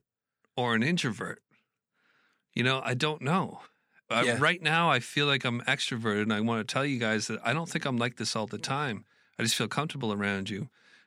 or an introvert. You know, I don't know. Yeah. I, right now, I feel like I'm extroverted. And I want to tell you guys that I don't think I'm like this all the time. I just feel comfortable around you.